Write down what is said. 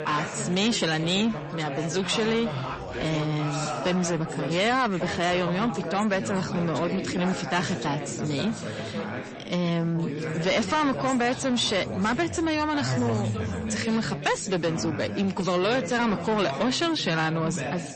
העצמי, של אני, מהבן זוג שלי, בין אם זה בקריירה ובחיי היום-יום, פתאום בעצם אנחנו מאוד מתחילים לפתח את העצמי. ואיפה המקום בעצם, ש... מה בעצם היום אנחנו צריכים לחפש בבן זוג, אם כבר לא יותר המקור לאושר שלנו, אז, אז,